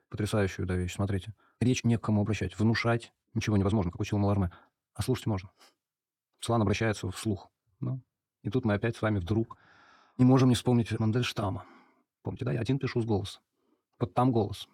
потрясающую да, вещь. Смотрите, речь не к кому обращать. Внушать ничего невозможно, как учил Маларме. А слушать можно. Слан обращается вслух. Ну, и тут мы опять с вами вдруг не можем не вспомнить Мандельштама. Помните, да? Я один пишу с голоса. Вот там голос.